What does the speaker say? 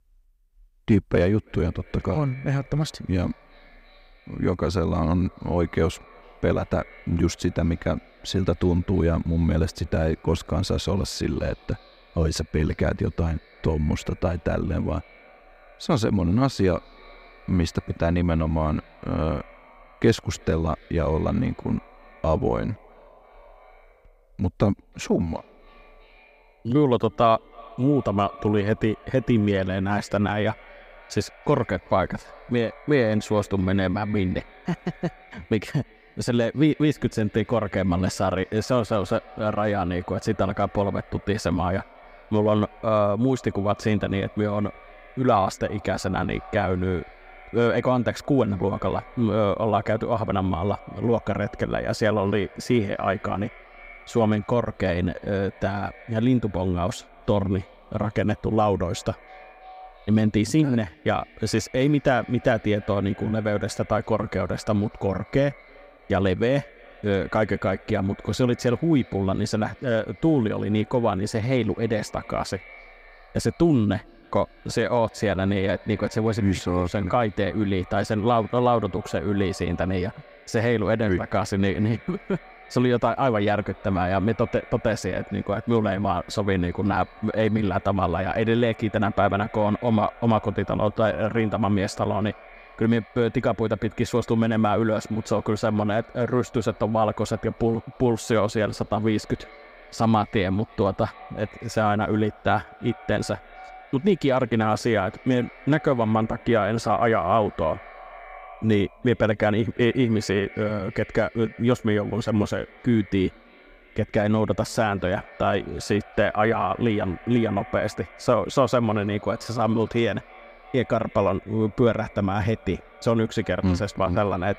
Tyyppejä juttuja totta kai. On ehdottomasti. Ja jokaisella on oikeus pelätä just sitä, mikä siltä tuntuu ja mun mielestä sitä ei koskaan saisi olla sille, että oi sä pelkäät jotain tuommoista tai tälleen, vaan se on semmoinen asia, mistä pitää nimenomaan ö, keskustella ja olla niin kuin avoin. Mutta summa. Minulla tota, muutama tuli heti, heti mieleen näistä näin. Ja, siis korkeat paikat. Mie, mie en suostu menemään minne. Sille vi- 50 senttiä korkeammalle saari, se on se, raja, niin kun, että sitä alkaa polvet tutisemaan. mulla on äh, muistikuvat siitä, niin, että me on yläasteikäisenä niin käynyt äh, Eikö anteeksi, kuuden luokalla. Me ollaan käyty Ahvenanmaalla luokkaretkellä ja siellä oli siihen aikaan niin Suomen korkein äh, tämä lintupongaustorni, torni rakennettu laudoista. Ja mentiin sinne ja siis ei mitään, mitään tietoa niin leveydestä tai korkeudesta, mutta korkea ja leveä äh, kaiken kaikkiaan. Mutta kun se oli siellä huipulla, niin se näht, äh, tuuli oli niin kova, niin se heilu edestakaisin. Ja se tunne, kun se oot siellä, niin, niin se voisi sen kaiteen yli tai sen lau, laudotuksen yli siitä, niin, ja se heilu edestakaisin, se oli jotain aivan järkyttämää ja me tote, totesin, että, minulle niinku, ei vaan sovi niin nämä, ei millään tavalla. Ja edelleenkin tänä päivänä, kun on oma, oma kotitalo tai rintaman niin kyllä minä tikapuita pitkin suostun menemään ylös, mutta se on kyllä semmoinen, että rystyset on valkoiset ja pul- pulssio on siellä 150 sama tie, mutta tuota, että se aina ylittää itsensä. Mutta niikin arkinen asia, että me näkövamman takia en saa ajaa autoa, niin me pelkään ihmisiä, ketkä, jos me joudun semmoiseen kyytiin, ketkä ei noudata sääntöjä tai sitten ajaa liian, liian nopeasti. Se on, se on että se saa multa hien, karpalon pyörähtämään heti. Se on yksinkertaisesti mm. vaan mm. tällainen,